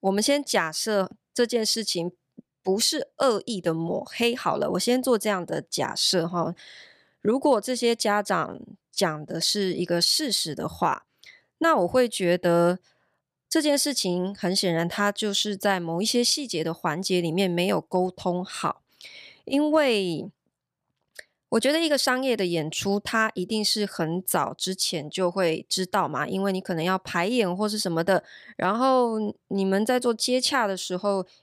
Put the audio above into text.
我们先假设这件事情不是恶意的抹黑好了，我先做这样的假设哈。如果这些家长讲的是一个事实的话，那我会觉得这件事情很显然，他就是在某一些细节的环节里面没有沟通好，因为。我觉得一个商业的演出，他一定是很早之前就会知道嘛，因为你可能要排演或是什么的，然后你们在做接洽的时候